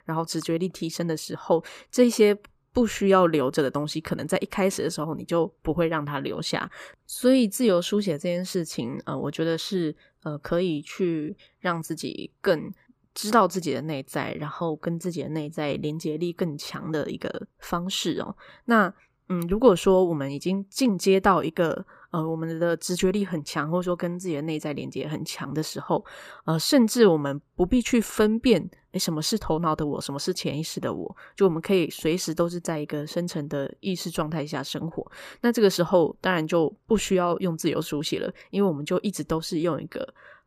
然后直觉力提升的时候，这些。不需要留着的东西，可能在一开始的时候你就不会让它留下。所以自由书写这件事情，呃，我觉得是呃可以去让自己更知道自己的内在，然后跟自己的内在连接力更强的一个方式哦。那。嗯，如果说我们已经进阶到一个呃，我们的直觉力很强，或者说跟自己的内在连接很强的时候，呃，甚至我们不必去分辨，哎，什么是头脑的我，什么是潜意识的我，就我们可以随时都是在一个深层的意识状态下生活。那这个时候，当然就不需要用自由书写了，因为我们就一直都是用一个。